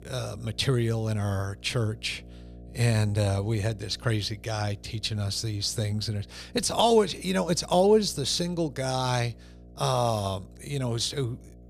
material in our church, and uh, we had this crazy guy teaching us these things. And it's it's always you know it's always the single guy, uh, you know who. So,